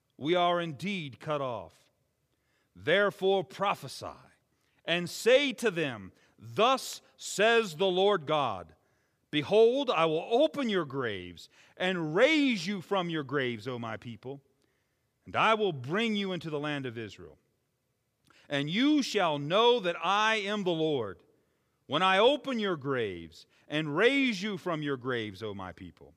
We are indeed cut off. Therefore prophesy and say to them, Thus says the Lord God Behold, I will open your graves and raise you from your graves, O my people, and I will bring you into the land of Israel. And you shall know that I am the Lord. When I open your graves and raise you from your graves, O my people,